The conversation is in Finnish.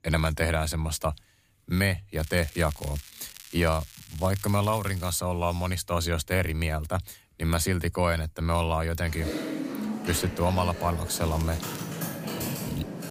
enemmän tehdään semmoista me- ja te-jakoa. Ja vaikka me Laurin kanssa ollaan monista asioista eri mieltä, niin mä silti koen, että me ollaan jotenkin pystytty omalla panoksellamme